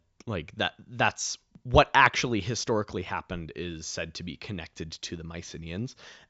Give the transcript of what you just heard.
like that that's what actually historically happened is said to be connected to the Mycenaeans.